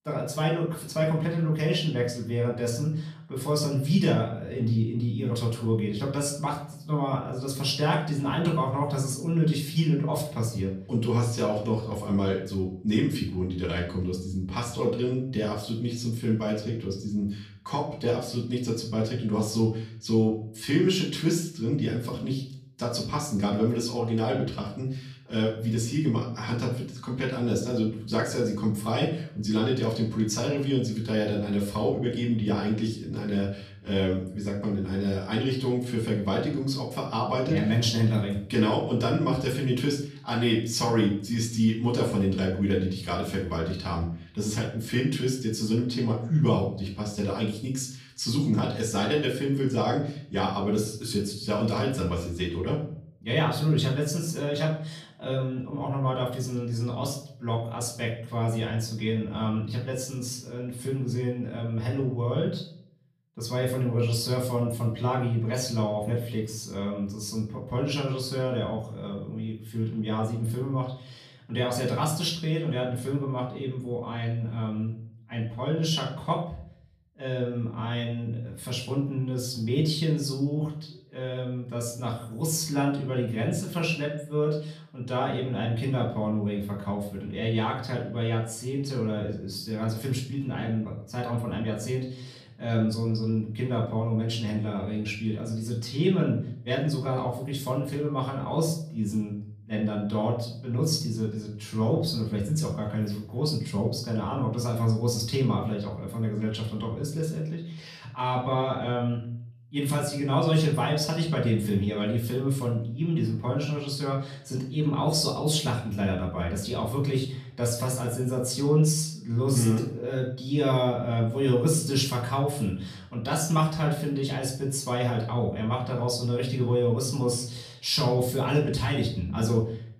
zwei, zwei komplette Location wechselt währenddessen, bevor es dann wieder in die, in die ihre Tortur geht. Ich glaube, das macht nochmal, also das verstärkt diesen Eindruck auch noch, dass es unnötig viel und oft passiert. Und du hast ja auch noch auf einmal so. Nebenfiguren, die da reinkommen. Du hast diesen Pastor drin, der absolut nichts zum Film beiträgt. Du hast diesen Cop, der absolut nichts dazu beiträgt. Und du hast so, so filmische Twists drin, die einfach nicht. Dazu passen. Gerade wenn wir das Original betrachten, äh, wie das hier geme- handhabt, wird komplett anders. Also du sagst ja, sie kommt frei und sie landet ja auf dem Polizeirevier und sie wird da ja dann eine Frau übergeben, die ja eigentlich in einer, äh, wie sagt man, in einer Einrichtung für Vergewaltigungsopfer arbeitet. Ja, Menschenhändlerin. Genau, und dann macht der Film den Twist, ah nee, sorry, sie ist die Mutter von den drei Brüdern, die dich gerade vergewaltigt haben. Das ist halt ein Filmtwist, der zu so einem Thema überhaupt nicht passt, der da eigentlich nichts zu suchen hat. Es sei denn, der Film will sagen, ja, aber das ist jetzt sehr unterhaltsam, was ihr seht, oder? Ja, ja, absolut. Ich habe letztens, äh, ich habe, ähm, um auch nochmal auf diesen, diesen Ostblock-Aspekt quasi einzugehen, ähm, ich habe letztens einen Film gesehen, ähm, Hello World. Das war ja von dem Regisseur von, von Plagi Breslau auf Netflix. Ähm, das ist so ein polnischer Regisseur, der auch äh, irgendwie gefühlt im Jahr sieben Filme macht und der auch sehr drastisch dreht und der hat einen Film gemacht eben, wo ein, ähm, ein polnischer Cop ein verschwundenes Mädchen sucht, das nach Russland über die Grenze verschleppt wird und da eben einem kinderporno verkauft wird. Und er jagt halt über Jahrzehnte oder ist der ganze Film spielt in einem Zeitraum von einem Jahrzehnt, so ein Kinderporno-Menschenhändlerring spielt. Also diese Themen werden sogar auch wirklich von Filmemachern aus diesen dann dort benutzt, diese, diese Tropes, und vielleicht sind sie auch gar keine so großen Tropes, keine Ahnung, ob das einfach so ein großes Thema vielleicht auch von der Gesellschaft dann doch ist, letztendlich. Aber, ähm, Jedenfalls die genau solche Vibes hatte ich bei dem Film hier, weil die Filme von ihm, diesem polnischen Regisseur, sind eben auch so ausschlachtend leider dabei, dass die auch wirklich das fast als Sensationslustgier mhm. äh, äh, voyeuristisch verkaufen. Und das macht halt, finde ich, Icebit 2 halt auch. Er macht daraus so eine richtige Voyeurismus-Show für alle Beteiligten. Also äh,